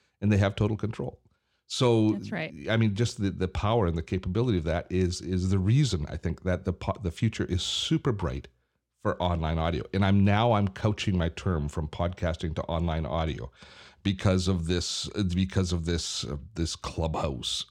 and they have total control. So, that's right. I mean, just the, the power and the capability of that is is the reason I think that the po- the future is super bright for online audio. And I'm now I'm couching my term from podcasting to online audio because of this because of this uh, this clubhouse